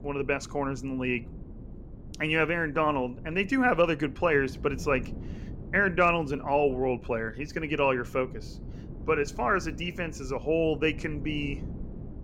one of the best corners in the league. And you have Aaron Donald, and they do have other good players, but it's like Aaron Donald's an all-world player. He's going to get all your focus. But as far as the defense as a whole, they can be